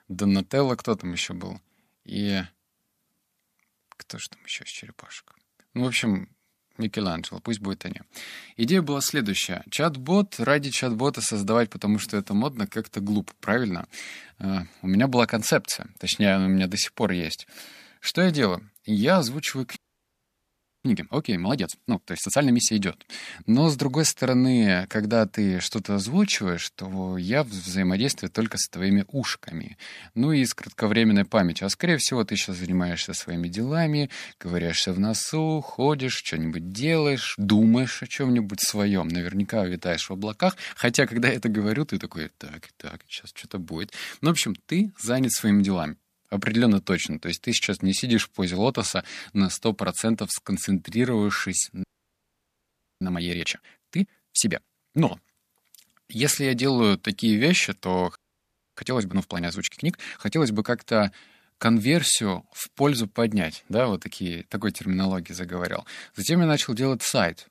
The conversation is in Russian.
Донателло. Кто там еще был? И... Кто же там еще с черепашкой? Ну, в общем, Микеланджело. Пусть будет они. Идея была следующая. Чат-бот ради чат-бота создавать, потому что это модно, как-то глупо. Правильно? У меня была концепция. Точнее, она у меня до сих пор есть. Что я делаю? Я озвучиваю книги. Окей, молодец. Ну, то есть социальная миссия идет. Но с другой стороны, когда ты что-то озвучиваешь, то я взаимодействую только с твоими ушками. Ну и с кратковременной памятью. А скорее всего, ты сейчас занимаешься своими делами, говоришься в носу, ходишь, что-нибудь делаешь, думаешь о чем-нибудь своем. Наверняка витаешь в облаках. Хотя, когда я это говорю, ты такой, так, так, сейчас что-то будет. Ну, в общем, ты занят своими делами определенно точно. То есть ты сейчас не сидишь в позе лотоса на 100% сконцентрировавшись на моей речи. Ты в себе. Но если я делаю такие вещи, то хотелось бы, ну, в плане озвучки книг, хотелось бы как-то конверсию в пользу поднять. Да, вот такие, такой терминологии заговорил. Затем я начал делать сайт.